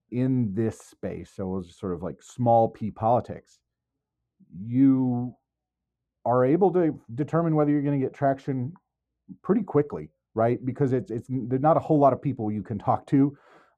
in this space so it was sort of like small p politics you are able to determine whether you're going to get traction pretty quickly right because it's it's there's not a whole lot of people you can talk to uh,